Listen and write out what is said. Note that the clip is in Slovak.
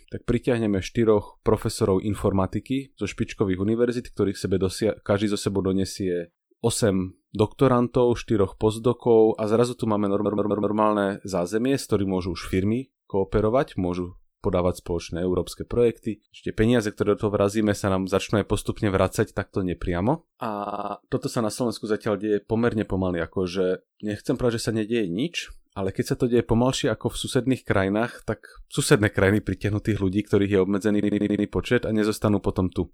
Tak pritiahneme 4 profesorov informatiky zo špičkových univerzít, ktorých sebe dosia- každý zo sebou donesie 8 doktorantov, 4 pozdokov a zrazu tu máme normálne zázemie, s ktorým môžu už firmy kooperovať. môžu podávať spoločné európske projekty. Ešte peniaze, ktoré do toho vrazíme, sa nám začnú aj postupne vracať takto nepriamo. A toto sa na Slovensku zatiaľ deje pomerne pomaly, akože nechcem povedať, že sa nedieje nič, ale keď sa to deje pomalšie ako v susedných krajinách, tak susedné krajiny pritiahnutých ľudí, ktorých je obmedzený počet a nezostanú potom tu.